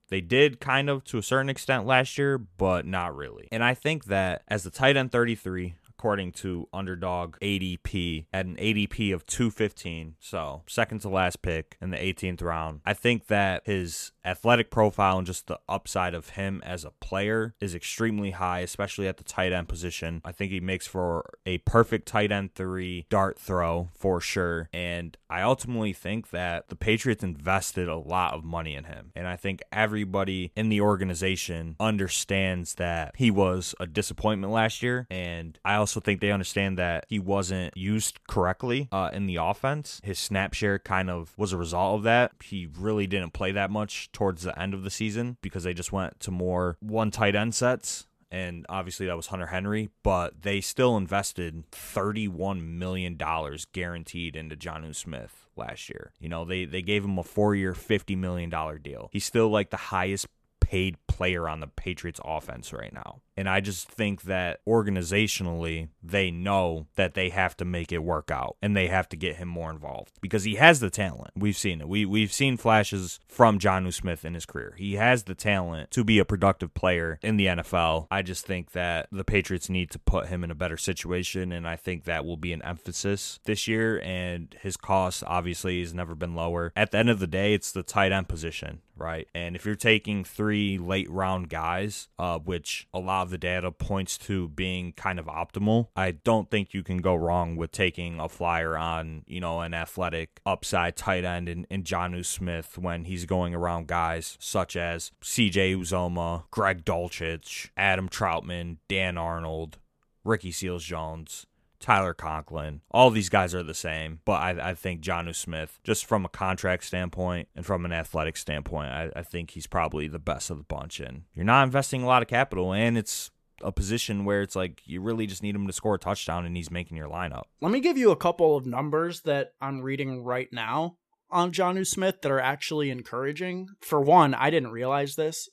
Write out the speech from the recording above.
they did kind of to a certain extent last year, but not really. And I think that as a tight end 33, 33- According to Underdog ADP at an ADP of two fifteen, so second to last pick in the eighteenth round. I think that his athletic profile and just the upside of him as a player is extremely high, especially at the tight end position. I think he makes for a perfect tight end three dart throw for sure, and I ultimately think that the Patriots invested a lot of money in him, and I think everybody in the organization understands that he was a disappointment last year, and I also. Think they understand that he wasn't used correctly uh, in the offense. His snap share kind of was a result of that. He really didn't play that much towards the end of the season because they just went to more one tight end sets. And obviously that was Hunter Henry, but they still invested $31 million guaranteed into John U. Smith last year. You know, they, they gave him a four year, $50 million deal. He's still like the highest paid player on the patriots offense right now and i just think that organizationally they know that they have to make it work out and they have to get him more involved because he has the talent we've seen it we, we've seen flashes from john U. smith in his career he has the talent to be a productive player in the nfl i just think that the patriots need to put him in a better situation and i think that will be an emphasis this year and his cost obviously has never been lower at the end of the day it's the tight end position Right. And if you're taking three late round guys, uh, which a lot of the data points to being kind of optimal, I don't think you can go wrong with taking a flyer on, you know, an athletic upside tight end and John U. Smith when he's going around guys such as C.J. Uzoma, Greg Dolchich, Adam Troutman, Dan Arnold, Ricky Seals-Jones tyler conklin all of these guys are the same but i, I think johnu smith just from a contract standpoint and from an athletic standpoint I, I think he's probably the best of the bunch and you're not investing a lot of capital and it's a position where it's like you really just need him to score a touchdown and he's making your lineup let me give you a couple of numbers that i'm reading right now on johnu smith that are actually encouraging for one i didn't realize this